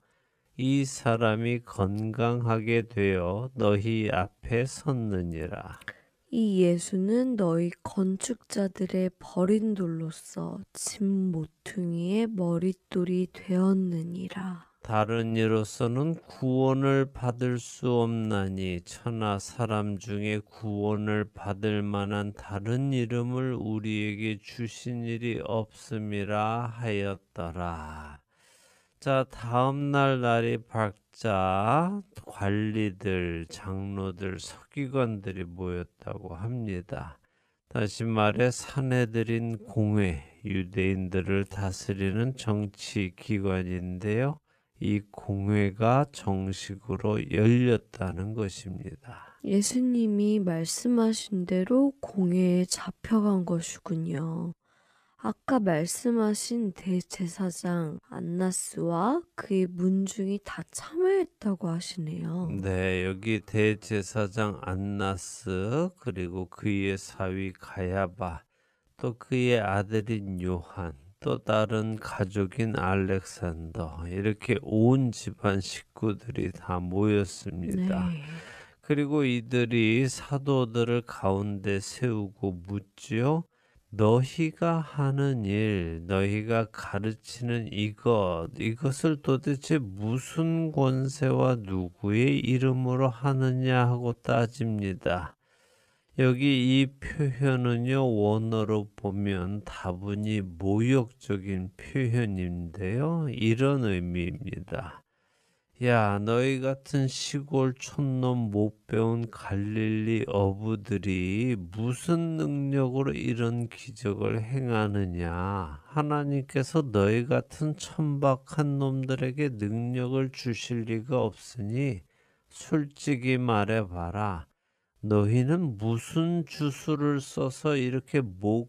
이 사람이 건강하게 되어 너희 앞에 섰느니라 이 예수는 너희 건축자들의 버린 돌로서 짐 모퉁이의 머리 돌이 되었느니라. 다른 이로서는 구원을 받을 수 없나니 천하 사람 중에 구원을 받을 만한 다른 이름을 우리에게 주신 일이 없음이라 하였더라. 자 다음 날 날이 밝자 관리들, 장로들, 석이관들이 모였다고 합니다. 다시 말해, 사내들인 공회, 유대인들을 다스리는 정치 기관인데요. 이 공회가 정식으로 열렸다는 것입니다. 예수님이 말씀하신 대로 공회에 잡혀간 것이군요. 아까 말씀하신 대제사장 안나스와 그의 문중이 다 참여했다고 하시네요. 네, 여기 대제사장 안나스, 그리고 그의 사위 가야바. 또 그의 아들인 요한, 또 다른 가족인 알렉산더, 이렇게 온 집안 식구들이 다 모였습니다. 네. 그리고 이들이 사도들을 가운데 세우고 묻지요. 너희가 하는 일, 너희가 가르치는 이것, 이것을 도대체 무슨 권세와 누구의 이름으로 하느냐 하고 따집니다. 여기 이 표현은요, 원어로 보면 다분히 모욕적인 표현인데요. 이런 의미입니다. 야, 너희 같은 시골촌놈 못 배운 갈릴리 어부들이 무슨 능력으로 이런 기적을 행하느냐. 하나님께서 너희 같은 천박한 놈들에게 능력을 주실 리가 없으니 솔직히 말해 봐라. 너희는 무슨 주술을 써서 이렇게 못